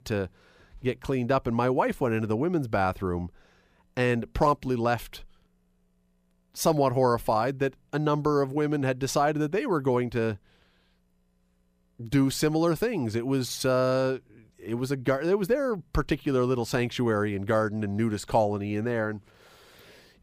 to get cleaned up and my wife went into the women's bathroom and promptly left somewhat horrified that a number of women had decided that they were going to do similar things it was uh it was a gar- there was their particular little sanctuary and garden and nudist colony in there and